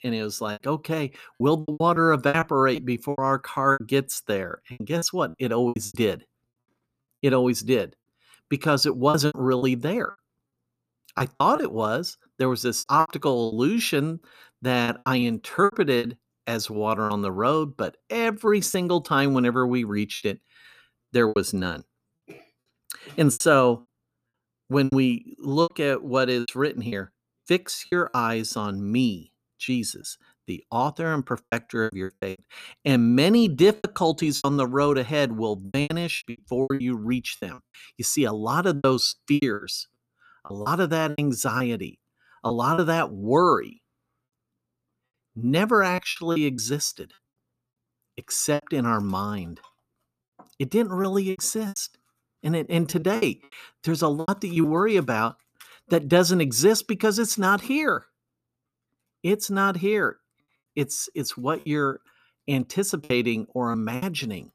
and it was like, okay, will the water evaporate before our car gets there? And guess what? It always did. It always did because it wasn't really there. I thought it was. There was this optical illusion that I interpreted as water on the road, but every single time, whenever we reached it, there was none. And so when we look at what is written here, Fix your eyes on me, Jesus, the author and perfecter of your faith. And many difficulties on the road ahead will vanish before you reach them. You see, a lot of those fears, a lot of that anxiety, a lot of that worry never actually existed except in our mind. It didn't really exist. And, it, and today, there's a lot that you worry about that doesn't exist because it's not here it's not here it's it's what you're anticipating or imagining